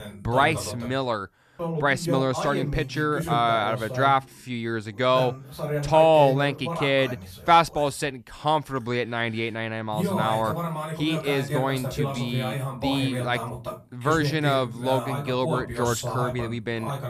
bryce miller Bryce Miller, starting pitcher uh, out of a draft a few years ago, tall, lanky kid. Fastball is sitting comfortably at ninety-eight, ninety-nine miles an hour. He is going to be the like version of Logan Gilbert, George Kirby that we've been